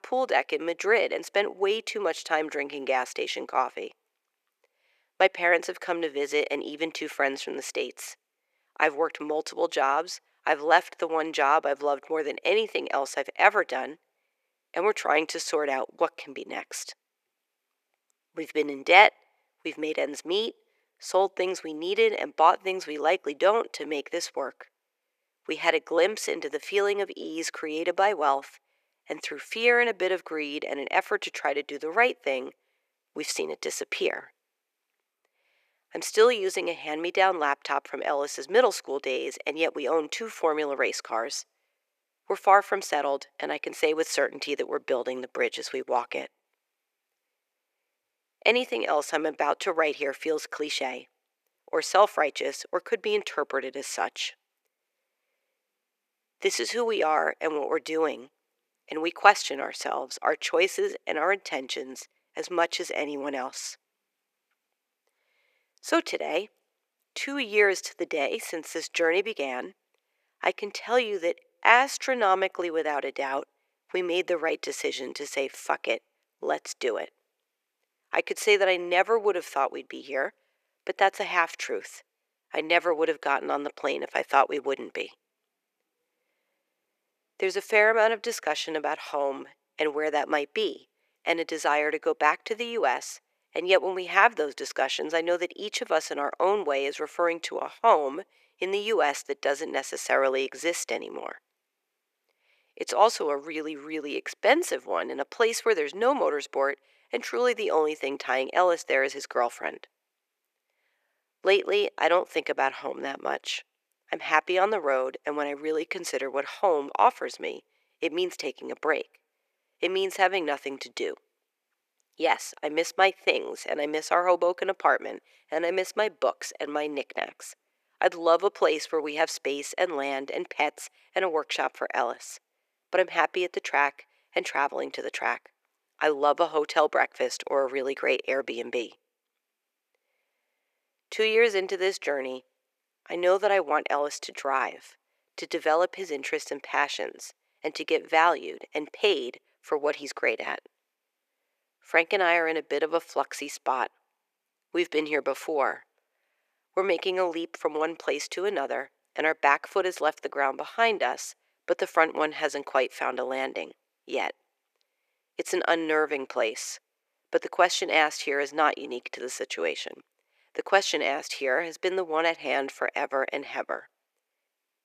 pool deck in Madrid and spent way too much time drinking gas station coffee. My parents have come to visit and even two friends from the States. I've worked multiple jobs. I've left the one job I've loved more than anything else I've ever done. And we're trying to sort out what can be next. We've been in debt. We've made ends meet, sold things we needed, and bought things we likely don't to make this work. We had a glimpse into the feeling of ease created by wealth, and through fear and a bit of greed and an effort to try to do the right thing, we've seen it disappear. I'm still using a hand me down laptop from Ellis's middle school days, and yet we own two Formula Race cars. We're far from settled, and I can say with certainty that we're building the bridge as we walk it. Anything else I'm about to write here feels cliche or self righteous or could be interpreted as such. This is who we are and what we're doing, and we question ourselves, our choices, and our intentions as much as anyone else. So, today, two years to the day since this journey began, I can tell you that, astronomically without a doubt, we made the right decision to say, fuck it, let's do it. I could say that I never would have thought we'd be here, but that's a half truth. I never would have gotten on the plane if I thought we wouldn't be. There's a fair amount of discussion about home and where that might be, and a desire to go back to the U.S., and yet when we have those discussions, I know that each of us, in our own way, is referring to a home in the U.S. that doesn't necessarily exist anymore. It's also a really, really expensive one in a place where there's no motorsport, and truly the only thing tying Ellis there is his girlfriend. Lately, I don't think about home that much. I'm happy on the road and when I really consider what home offers me, it means taking a break. It means having nothing to do. Yes, I miss my things and I miss our Hoboken apartment and I miss my books and my knickknacks. I'd love a place where we have space and land and pets and a workshop for Ellis. But I'm happy at the track and traveling to the track. I love a hotel breakfast or a really great Airbnb. 2 years into this journey, I know that I want Ellis to drive, to develop his interests and passions, and to get valued and paid for what he's great at. Frank and I are in a bit of a fluxy spot. We've been here before. We're making a leap from one place to another, and our back foot has left the ground behind us, but the front one hasn't quite found a landing-yet. It's an unnerving place, but the question asked here is not unique to the situation. The question asked here has been the one at hand forever and ever